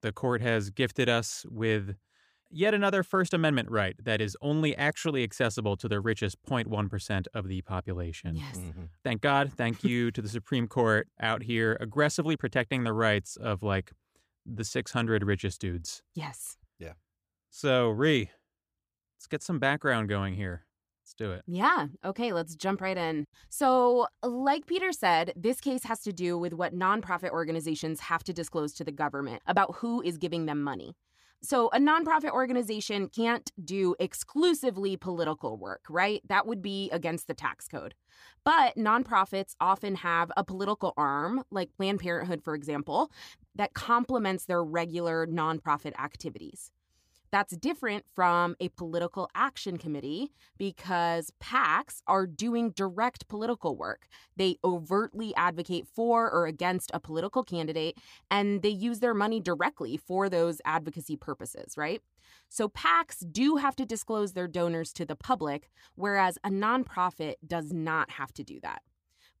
the court has gifted us with. Yet another first amendment right that is only actually accessible to the richest 0.1% of the population. Yes. Mm-hmm. Thank God, thank you to the Supreme Court out here aggressively protecting the rights of like the 600 richest dudes. Yes. Yeah. So, Ree, let's get some background going here. Let's do it. Yeah. Okay, let's jump right in. So, like Peter said, this case has to do with what nonprofit organizations have to disclose to the government about who is giving them money. So, a nonprofit organization can't do exclusively political work, right? That would be against the tax code. But nonprofits often have a political arm, like Planned Parenthood, for example, that complements their regular nonprofit activities. That's different from a political action committee because PACs are doing direct political work. They overtly advocate for or against a political candidate and they use their money directly for those advocacy purposes, right? So PACs do have to disclose their donors to the public, whereas a nonprofit does not have to do that.